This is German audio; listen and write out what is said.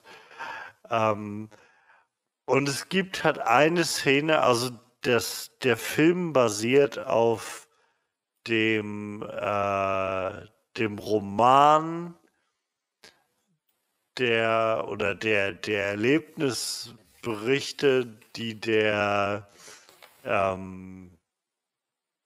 ähm, und es gibt halt eine Szene also das der Film basiert auf dem, äh, dem Roman der oder der der Erlebnisberichte die der ähm,